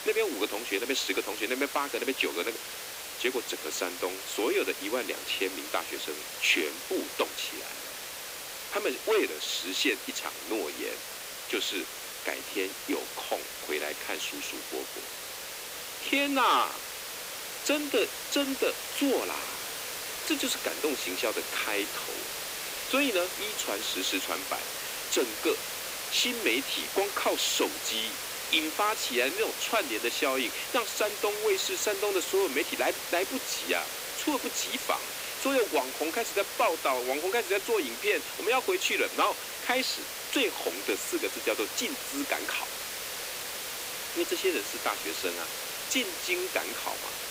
那边五个同学，那边十个同学，那边八个，那边九个，那个结果整个山东所有的一万两千名大学生全部动起来了。他们为了实现一场诺言，就是改天有空回来看叔叔伯伯。天哪，真的真的做啦！这就是感动行销的开头，所以呢，一传十，十传百，整个新媒体光靠手机引发起来那种串联的效应，让山东卫视、山东的所有媒体来来不及啊，猝不及防。所有网红开始在报道，网红开始在做影片，我们要回去了。然后开始最红的四个字叫做“进资赶考”，因为这些人是大学生啊，进京赶考嘛